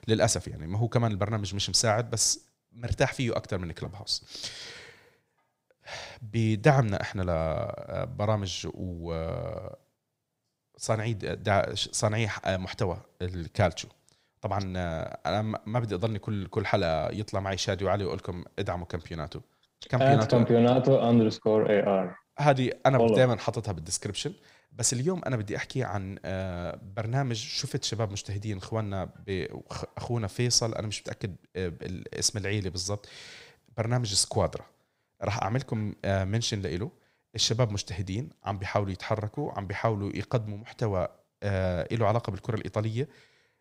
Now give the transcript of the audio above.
للاسف يعني ما هو كمان البرنامج مش مساعد بس مرتاح فيه اكثر من كلب هاوس بدعمنا احنا لبرامج و صانعي محتوى الكالتشو طبعا انا ما بدي اضلني كل كل حلقه يطلع معي شادي وعلي واقول لكم ادعموا كامبيوناتو كامبيوناتو آه هذه انا دائما حاططها بالدسكربشن بس اليوم انا بدي احكي عن برنامج شفت شباب مجتهدين اخواننا اخونا فيصل انا مش متاكد اسم العيله بالضبط برنامج سكوادرا راح اعمل لكم منشن له الشباب مجتهدين عم بيحاولوا يتحركوا عم بيحاولوا يقدموا محتوى له علاقه بالكره الايطاليه